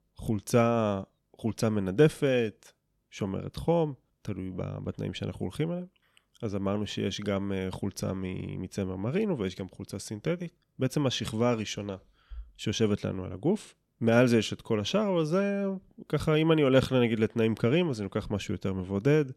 חולצה מנדפת, שומרת חום. תלוי בתנאים שאנחנו הולכים אליהם. אז אמרנו שיש גם חולצה מ- מצמר מרינו ויש גם חולצה סינתטית. בעצם השכבה הראשונה שיושבת לנו על הגוף, מעל זה יש את כל השאר, אבל זה ככה, אם אני הולך לנגיד לתנאים קרים, אז אני לוקח משהו יותר מבודד.